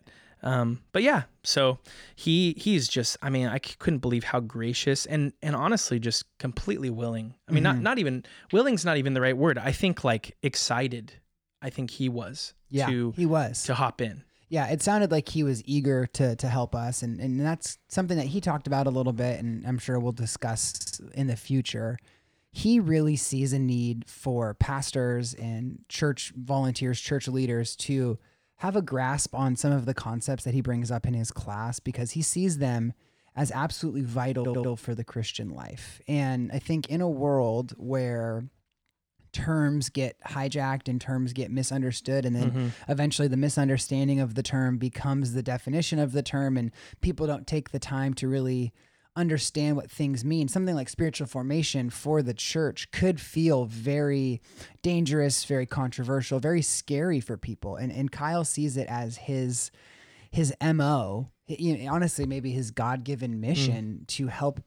um, but yeah, so he he's just I mean I couldn't believe how gracious and and honestly just completely willing I mean mm-hmm. not not even willing's not even the right word. I think like excited I think he was yeah, to, he was to hop in. yeah, it sounded like he was eager to to help us and and that's something that he talked about a little bit and I'm sure we'll discuss in the future. He really sees a need for pastors and church volunteers, church leaders to, have a grasp on some of the concepts that he brings up in his class because he sees them as absolutely vital for the Christian life. And I think in a world where terms get hijacked and terms get misunderstood and then mm-hmm. eventually the misunderstanding of the term becomes the definition of the term and people don't take the time to really understand what things mean, something like spiritual formation for the church could feel very dangerous, very controversial, very scary for people. And, and Kyle sees it as his, his MO, he, he, honestly, maybe his God-given mission mm. to help